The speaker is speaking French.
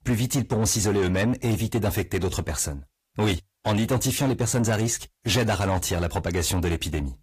plus vite ils pourront s'isoler eux-mêmes et éviter d'infecter d'autres personnes. Oui, en identifiant les personnes à risque, j'aide à ralentir la propagation de l'épidémie.